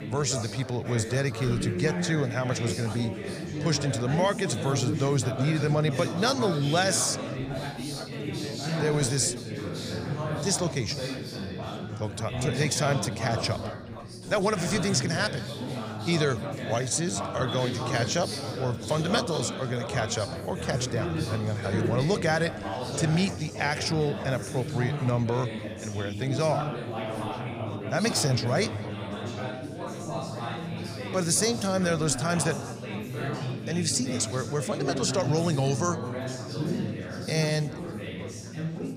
versus the people it was dedicated to get to and how much was going to be pushed into the markets versus those that needed the money. But nonetheless, there was this dislocation. It takes time to catch up. Now, one of a few things can happen. Either prices are going to catch up or fundamentals are going to catch up or catch down depending on how you want to look at it to meet the actual and appropriate number and where things are. That makes sense, right? But at the same time there are those times that and you've seen this where where fundamentals start rolling over and